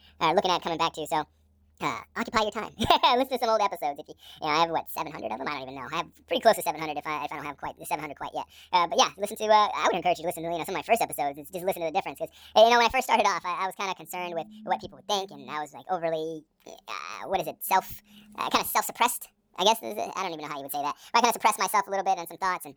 uh, looking at coming back to. You. So. Uh, occupy your time. listen to some old episodes if you, you know, I have what seven hundred of them. I don't even know. I have pretty close to seven hundred. If I if I don't have quite the seven hundred quite yet, uh, but yeah, listen to. Uh, I would encourage you to listen to you know some of my first episodes It's just listen to the difference because you know when I first started off, I, I was kind of concerned with what people would think and I was like overly, uh, what is it, self, uh, kind of self suppressed. I guess, this is a, I don't even know how you would say that, but I kind of suppressed myself a little bit and some thoughts, and